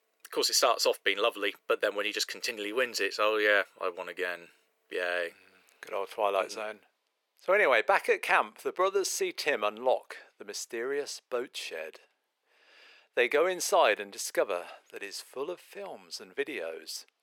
Of course, it starts off being lovely. But then when he just continually wins, it, it's oh, yeah, I won again. Yay. Good old Twilight mm. Zone. So, anyway, back at camp, the brothers see Tim unlock the mysterious boat shed. They go inside and discover that it is full of films and videos